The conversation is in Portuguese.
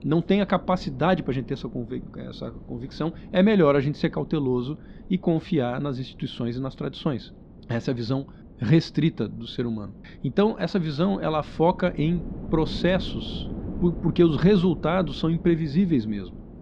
não tem a capacidade para a gente ter essa, convi- essa convicção, é melhor a gente ser cauteloso e confiar nas instituições e nas tradições. Essa é a visão restrita do ser humano. Então essa visão ela foca em processos por, porque os resultados são imprevisíveis mesmo. O